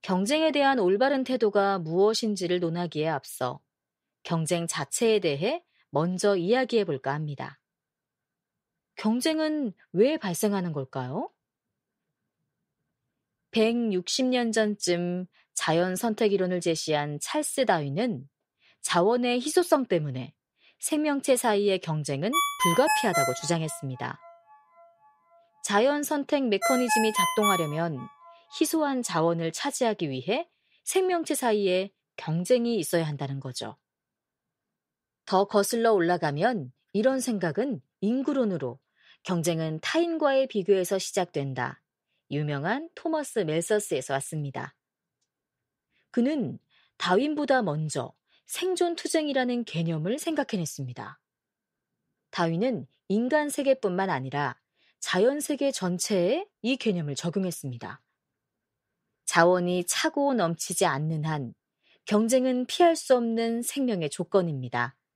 경쟁에 대한 올바른 태도가 무엇인지를 논하기에 앞서 경쟁 자체에 대해 먼저 이야기해 볼까 합니다. 경쟁은 왜 발생하는 걸까요? 160년 전쯤 자연 선택 이론을 제시한 찰스 다윈은 자원의 희소성 때문에 생명체 사이의 경쟁은 불가피하다고 주장했습니다. 자연선택 메커니즘이 작동하려면 희소한 자원을 차지하기 위해 생명체 사이에 경쟁이 있어야 한다는 거죠. 더 거슬러 올라가면 이런 생각은 인구론으로 경쟁은 타인과의 비교에서 시작된다. 유명한 토머스 멜서스에서 왔습니다. 그는 다윈보다 먼저 생존 투쟁이라는 개념을 생각해냈습니다. 다윈은 인간 세계뿐만 아니라 자연 세계 전체에 이 개념을 적용했습니다. 자원이 차고 넘치지 않는 한 경쟁은 피할 수 없는 생명의 조건입니다.